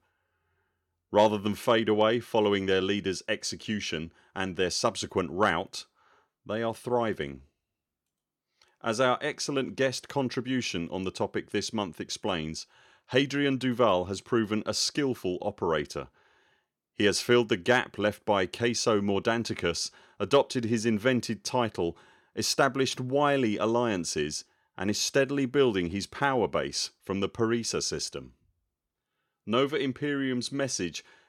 rather than fade away following their leader's execution and their subsequent rout, they are thriving. As our excellent guest contribution on the topic this month explains, Hadrian Duval has proven a skillful operator he has filled the gap left by Caeso Mordanticus, adopted his invented title, established wily alliances, and is steadily building his power base from the Parisa system. Nova Imperium's message